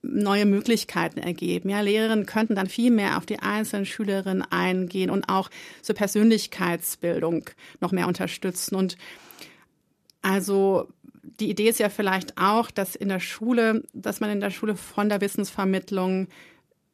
Neue Möglichkeiten ergeben. Ja, Lehrerinnen könnten dann viel mehr auf die einzelnen Schülerinnen eingehen und auch zur Persönlichkeitsbildung noch mehr unterstützen. Und also die Idee ist ja vielleicht auch, dass in der Schule, dass man in der Schule von der Wissensvermittlung